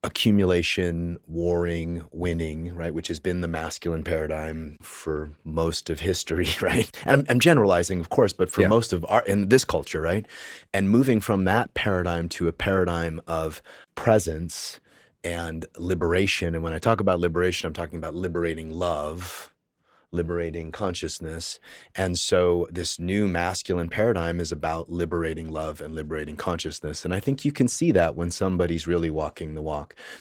accumulation, warring, winning—right, which has been the masculine paradigm for most of history, right? And I'm, I'm generalizing, of course, but for yeah. most of our in this culture, right? And moving from that paradigm to a paradigm of presence. And liberation. And when I talk about liberation, I'm talking about liberating love, liberating consciousness. And so this new masculine paradigm is about liberating love and liberating consciousness. And I think you can see that when somebody's really walking the walk.